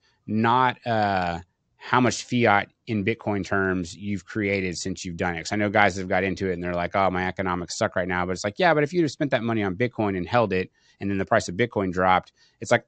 not uh, how much fiat in Bitcoin terms you've created since you've done it. Cause I know guys have got into it and they're like, oh, my economics suck right now. But it's like, yeah, but if you'd have spent that money on Bitcoin and held it and then the price of Bitcoin dropped, it's like